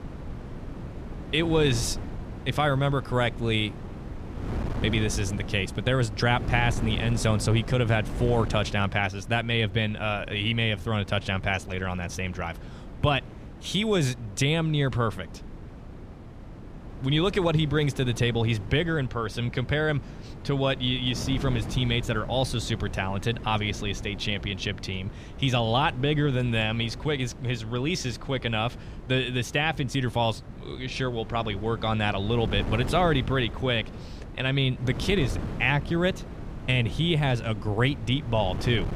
It was, if I remember correctly. Maybe this isn't the case, but there was a draft pass in the end zone, so he could have had four touchdown passes. That may have been, uh, he may have thrown a touchdown pass later on that same drive, but he was damn near perfect. When you look at what he brings to the table, he's bigger in person. Compare him to what you, you see from his teammates that are also super talented, obviously a state championship team. He's a lot bigger than them. He's quick his, his release is quick enough. The the staff in Cedar Falls sure will probably work on that a little bit, but it's already pretty quick. And I mean, the kid is accurate and he has a great deep ball too.